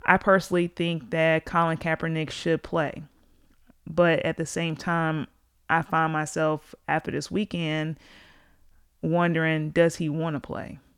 I personally think that Colin Kaepernick should play but at the same time, I find myself after this weekend wondering, does he wanna play?